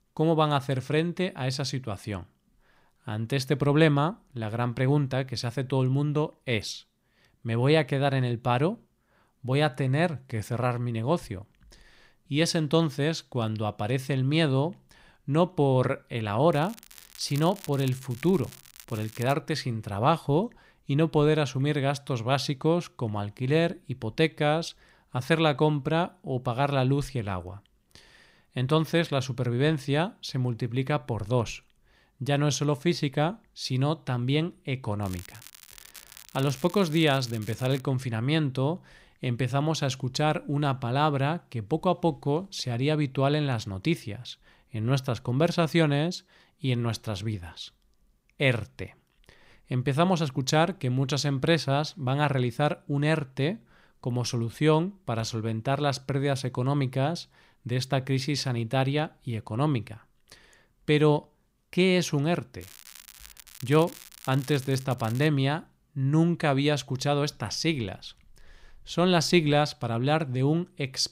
¿cómo van a hacer frente a esa situación? Ante este problema, la gran pregunta que se hace todo el mundo es... ¿Me voy a quedar en el paro? ¿Voy a tener que cerrar mi negocio? Y es entonces cuando aparece el miedo, no por el ahora, sino por el futuro, por el quedarte sin trabajo y no poder asumir gastos básicos como alquiler, hipotecas, hacer la compra o pagar la luz y el agua. Entonces la supervivencia se multiplica por dos. Ya no es solo física, sino también económica. A los pocos días de empezar el confinamiento empezamos a escuchar una palabra que poco a poco se haría habitual en las noticias, en nuestras conversaciones y en nuestras vidas. ERTE. Empezamos a escuchar que muchas empresas van a realizar un ERTE como solución para solventar las pérdidas económicas de esta crisis sanitaria y económica. Pero, ¿qué es un ERTE? Yo, antes de esta pandemia, nunca había escuchado estas siglas. Son las siglas para hablar de un